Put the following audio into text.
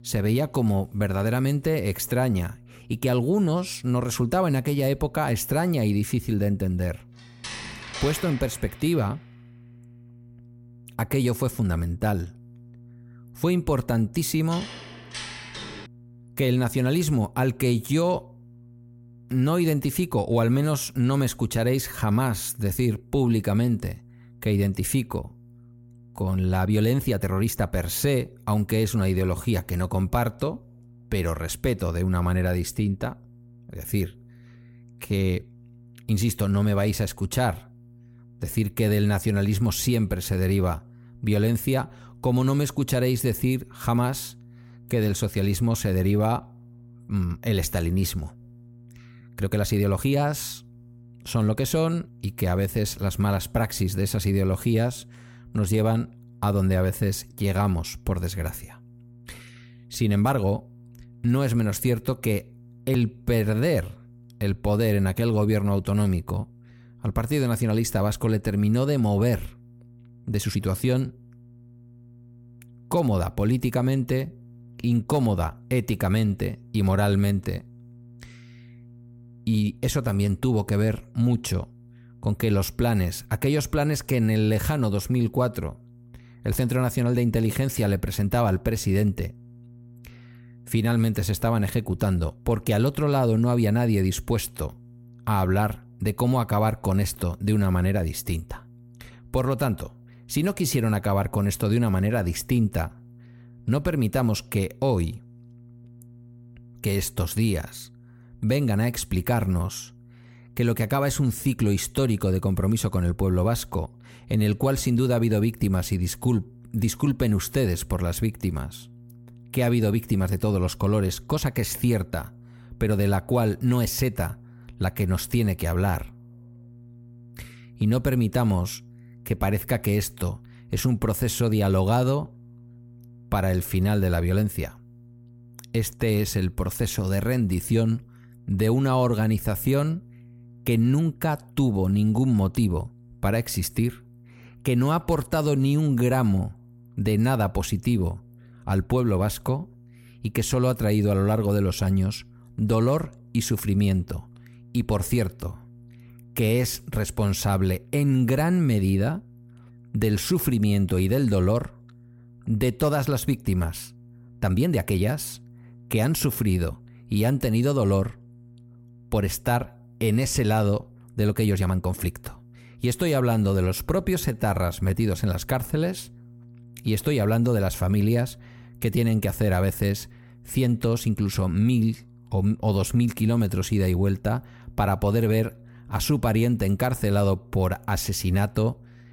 se veía como verdaderamente extraña, y que a algunos nos resultaba en aquella época extraña y difícil de entender. Puesto en perspectiva, aquello fue fundamental. Fue importantísimo que el nacionalismo al que yo no identifico, o al menos no me escucharéis jamás decir públicamente que identifico con la violencia terrorista per se, aunque es una ideología que no comparto, pero respeto de una manera distinta, es decir, que, insisto, no me vais a escuchar decir que del nacionalismo siempre se deriva violencia, como no me escucharéis decir jamás que del socialismo se deriva mmm, el estalinismo. Creo que las ideologías son lo que son y que a veces las malas praxis de esas ideologías nos llevan a donde a veces llegamos, por desgracia. Sin embargo, no es menos cierto que el perder el poder en aquel gobierno autonómico al Partido Nacionalista Vasco le terminó de mover de su situación cómoda políticamente, incómoda éticamente y moralmente. Y eso también tuvo que ver mucho con que los planes, aquellos planes que en el lejano 2004 el Centro Nacional de Inteligencia le presentaba al presidente, finalmente se estaban ejecutando, porque al otro lado no había nadie dispuesto a hablar de cómo acabar con esto de una manera distinta. Por lo tanto, si no quisieron acabar con esto de una manera distinta, no permitamos que hoy, que estos días, vengan a explicarnos que lo que acaba es un ciclo histórico de compromiso con el pueblo vasco, en el cual sin duda ha habido víctimas y disculp- disculpen ustedes por las víctimas, que ha habido víctimas de todos los colores, cosa que es cierta, pero de la cual no es Zeta la que nos tiene que hablar. Y no permitamos que parezca que esto es un proceso dialogado para el final de la violencia. Este es el proceso de rendición de una organización que nunca tuvo ningún motivo para existir, que no ha aportado ni un gramo de nada positivo al pueblo vasco y que solo ha traído a lo largo de los años dolor y sufrimiento. Y por cierto, que es responsable en gran medida del sufrimiento y del dolor de todas las víctimas, también de aquellas que han sufrido. Y han tenido dolor por estar en ese lado de lo que ellos llaman conflicto. Y estoy hablando de los propios etarras metidos en las cárceles. Y estoy hablando de las familias que tienen que hacer a veces cientos, incluso mil o, o dos mil kilómetros ida y vuelta para poder ver a su pariente encarcelado por asesinato